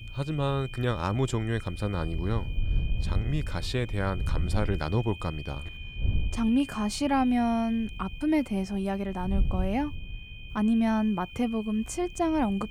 하지만 그냥 아무 종류의 감사는 아니고요. 장미 가시에 대한 감사를 나눠 볼 겁니다. 장미 가시라면 아픔에 대해서 이야기를 나눌 거예요? 아니면 마태복음 7장을